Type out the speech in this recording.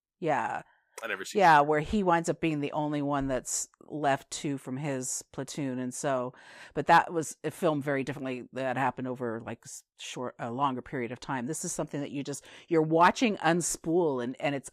Yeah. I never see. Yeah, that. where he winds up being the only one that's left to from his platoon. And so, but that was a film very differently that happened over like short, a longer period of time. This is something that you just, you're watching Unspool and, and it's